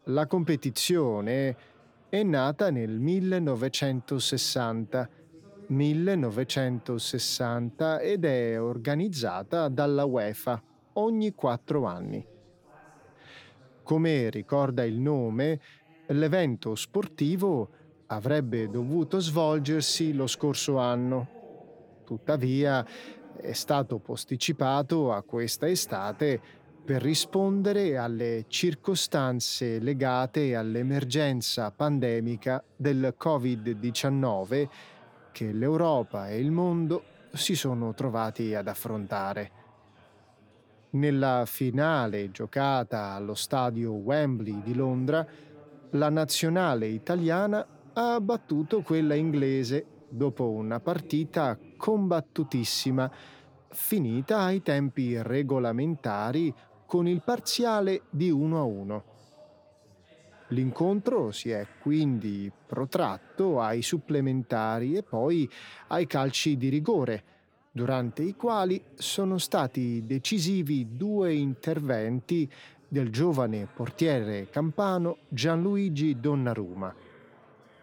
La competizione è nata nel 1960. 1960 ed è organizzata dalla UEFA ogni quattro anni. Come ricorda il nome, l'evento sportivo avrebbe dovuto svolgersi lo scorso anno, tuttavia è stato posticipato a questa estate per rispondere alle circostanze legate all'emergenza pandemica del Covid-19 che l'Europa e il mondo si sono trovati ad affrontare. Nella finale giocata allo stadio Wembley di Londra, la nazionale italiana ha battuto quella inglese dopo una partita combattutissima, finita ai tempi regolamentari con il parziale di 1-1. L'incontro si è quindi protratto ai supplementari e poi ai calci di rigore, durante i quali sono stati decisivi due interventi del giovane portiere campano Gianluigi Donnarumma